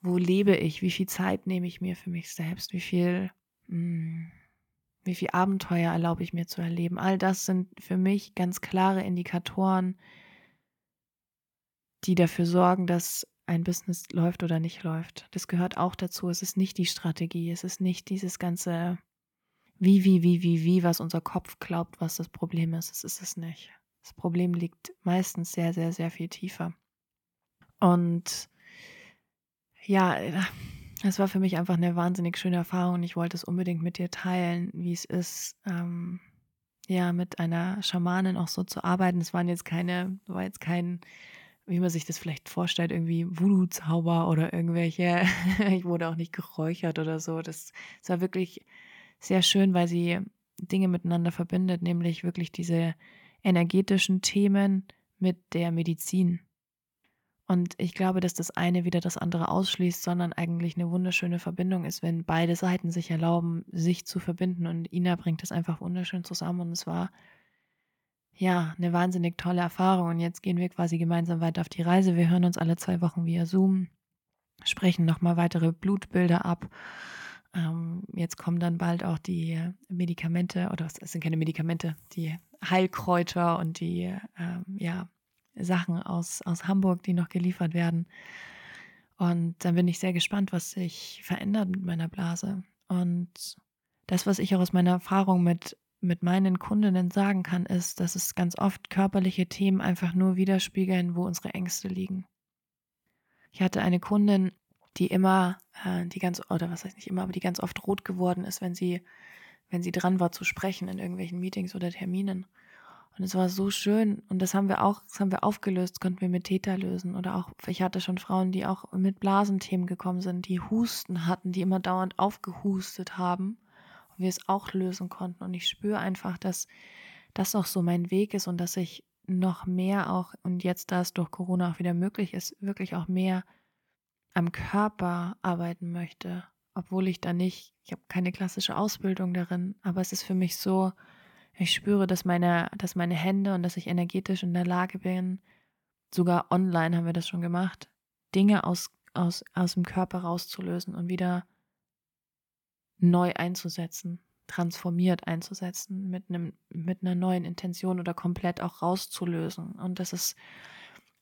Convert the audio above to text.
wo lebe ich? Wie viel Zeit nehme ich mir für mich selbst? Wie viel, mh, wie viel Abenteuer erlaube ich mir zu erleben? All das sind für mich ganz klare Indikatoren, die dafür sorgen, dass ein Business läuft oder nicht läuft. Das gehört auch dazu. Es ist nicht die Strategie. Es ist nicht dieses ganze Wie, wie, wie, wie, wie, was unser Kopf glaubt, was das Problem ist. Es ist es nicht. Das Problem liegt meistens sehr, sehr, sehr viel tiefer. Und ja. Es war für mich einfach eine wahnsinnig schöne Erfahrung und ich wollte es unbedingt mit dir teilen, wie es ist ähm, ja, mit einer Schamanin auch so zu arbeiten. Es waren jetzt keine, es war jetzt kein, wie man sich das vielleicht vorstellt, irgendwie Voodoo Zauber oder irgendwelche, ich wurde auch nicht geräuchert oder so. Das, das war wirklich sehr schön, weil sie Dinge miteinander verbindet, nämlich wirklich diese energetischen Themen mit der Medizin. Und ich glaube, dass das eine wieder das andere ausschließt, sondern eigentlich eine wunderschöne Verbindung ist, wenn beide Seiten sich erlauben, sich zu verbinden. Und Ina bringt es einfach wunderschön zusammen. Und es war ja eine wahnsinnig tolle Erfahrung. Und jetzt gehen wir quasi gemeinsam weiter auf die Reise. Wir hören uns alle zwei Wochen via Zoom, sprechen nochmal weitere Blutbilder ab. Ähm, jetzt kommen dann bald auch die Medikamente oder was, es sind keine Medikamente, die Heilkräuter und die, ähm, ja, Sachen aus, aus Hamburg, die noch geliefert werden. Und dann bin ich sehr gespannt, was sich verändert mit meiner Blase. Und das, was ich auch aus meiner Erfahrung mit, mit meinen Kundinnen sagen kann, ist, dass es ganz oft körperliche Themen einfach nur widerspiegeln, wo unsere Ängste liegen. Ich hatte eine Kundin, die immer, die ganz, oder was heißt nicht immer, aber die ganz oft rot geworden ist, wenn sie, wenn sie dran war zu sprechen in irgendwelchen Meetings oder Terminen. Und es war so schön und das haben wir auch, das haben wir aufgelöst, konnten wir mit Täter lösen. Oder auch, ich hatte schon Frauen, die auch mit Blasenthemen gekommen sind, die husten hatten, die immer dauernd aufgehustet haben und wir es auch lösen konnten. Und ich spüre einfach, dass das auch so mein Weg ist und dass ich noch mehr auch, und jetzt da es durch Corona auch wieder möglich ist, wirklich auch mehr am Körper arbeiten möchte. Obwohl ich da nicht, ich habe keine klassische Ausbildung darin, aber es ist für mich so. Ich spüre, dass meine, dass meine Hände und dass ich energetisch in der Lage bin, sogar online haben wir das schon gemacht, Dinge aus aus aus dem Körper rauszulösen und wieder neu einzusetzen, transformiert einzusetzen mit einem mit einer neuen Intention oder komplett auch rauszulösen und das ist